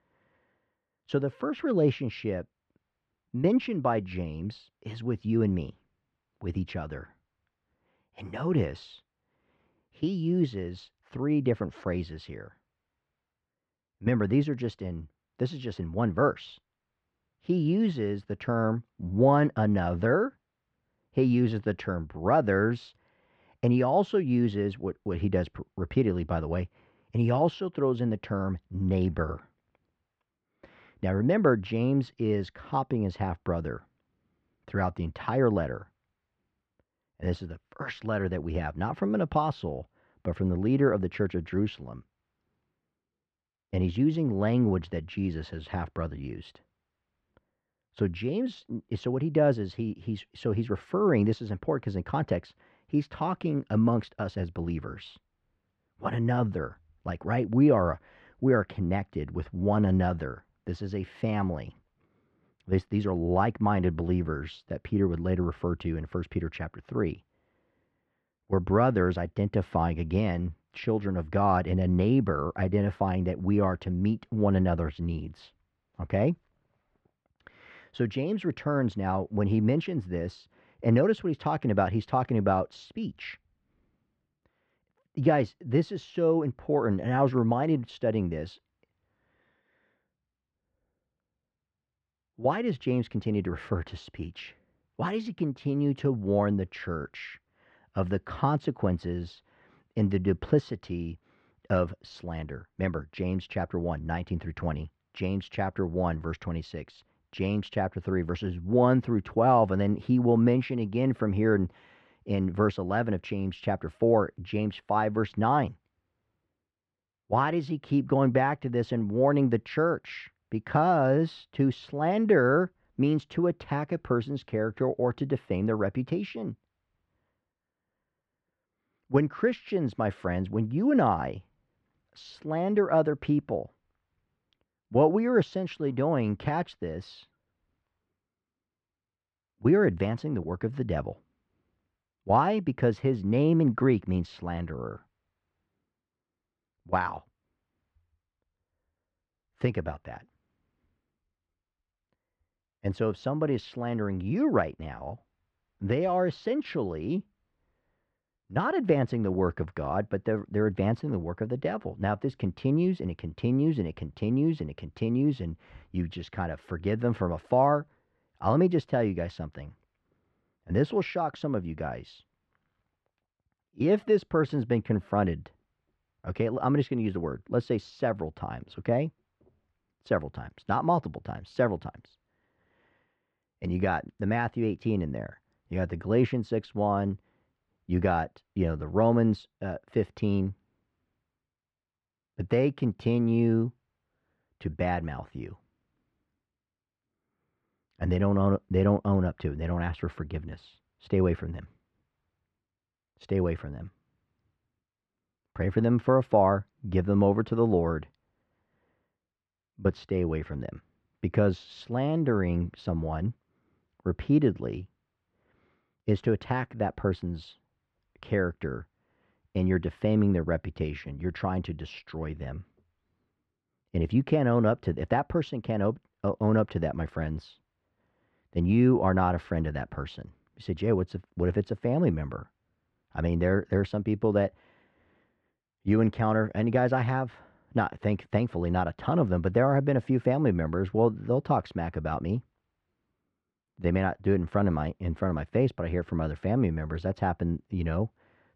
So the first relationship mentioned by James is with you and me with each other. And notice he uses three different phrases here. Remember these are just in this is just in one verse. He uses the term one another, he uses the term brothers, and he also uses what, what he does pr- repeatedly, by the way, and he also throws in the term neighbor. Now, remember, James is copying his half brother throughout the entire letter. And this is the first letter that we have, not from an apostle, but from the leader of the church of Jerusalem. And he's using language that Jesus, his half brother, used. So James so what he does is he he's so he's referring this is important cuz in context he's talking amongst us as believers one another like right we are we are connected with one another this is a family these these are like-minded believers that Peter would later refer to in 1st Peter chapter 3 we're brothers identifying again children of God and a neighbor identifying that we are to meet one another's needs okay so, James returns now when he mentions this, and notice what he's talking about. He's talking about speech. You guys, this is so important, and I was reminded of studying this. Why does James continue to refer to speech? Why does he continue to warn the church of the consequences in the duplicity of slander? Remember, James chapter 1, 19 through 20, James chapter 1, verse 26. James chapter 3, verses 1 through 12. And then he will mention again from here in, in verse 11 of James chapter 4, James 5, verse 9. Why does he keep going back to this and warning the church? Because to slander means to attack a person's character or to defame their reputation. When Christians, my friends, when you and I slander other people, what we are essentially doing, catch this, we are advancing the work of the devil. Why? Because his name in Greek means slanderer. Wow. Think about that. And so if somebody is slandering you right now, they are essentially. Not advancing the work of God, but they're, they're advancing the work of the devil. Now, if this continues and it continues and it continues and it continues, and you just kind of forgive them from afar, I'll, let me just tell you guys something. And this will shock some of you guys. If this person's been confronted, okay, I'm just going to use the word. Let's say several times, okay, several times, not multiple times, several times. And you got the Matthew 18 in there. You got the Galatians 6:1. You got you know the Romans, uh, fifteen. But they continue to badmouth you, and they don't own they don't own up to, it. they don't ask for forgiveness. Stay away from them. Stay away from them. Pray for them for afar. Give them over to the Lord. But stay away from them, because slandering someone repeatedly is to attack that person's. Character, and you're defaming their reputation. You're trying to destroy them. And if you can't own up to, if that person can't own up to that, my friends, then you are not a friend of that person. You say, Jay, what's if, what if it's a family member?" I mean, there there are some people that you encounter, and you guys, I have not thank thankfully not a ton of them, but there have been a few family members. Well, they'll talk smack about me. They may not do it in front of my in front of my face, but I hear it from other family members that's happened. You know.